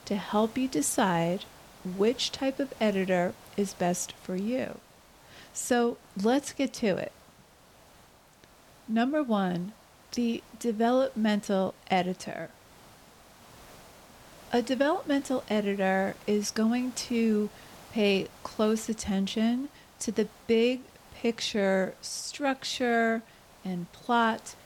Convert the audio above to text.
to help you decide which type of editor is best for you. So let's get to it. Number one, the developmental editor. A developmental editor is going to pay close attention to the big picture structure. And plot